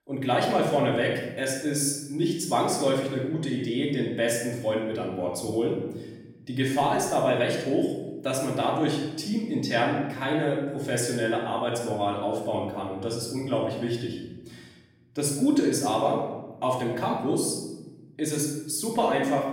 Und gleich mal vorneweg, es ist nicht zwangsläufig eine gute Idee, den besten Freund mit an Bord zu holen. Die Gefahr ist dabei recht hoch, dass man dadurch teamintern keine professionelle Arbeitsmoral aufbauen kann und das ist unglaublich wichtig. Das Gute ist aber, auf dem Campus ist es super einfach,